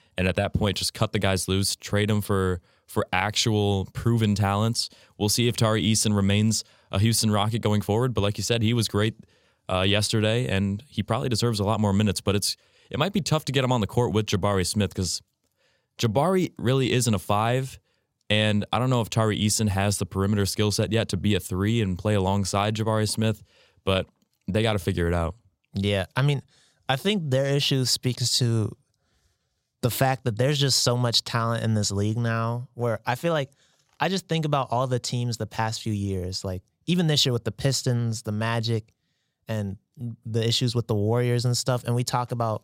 and at that point just cut the guys loose, trade them for for actual proven talents. We'll see if Tari Eason remains a Houston Rocket going forward. But like you said, he was great uh, yesterday, and he probably deserves a lot more minutes. But it's it might be tough to get him on the court with Jabari Smith because Jabari really isn't a five and i don't know if tari Easton has the perimeter skill set yet to be a 3 and play alongside jabari smith but they got to figure it out yeah i mean i think their issue speaks to the fact that there's just so much talent in this league now where i feel like i just think about all the teams the past few years like even this year with the pistons the magic and the issues with the warriors and stuff and we talk about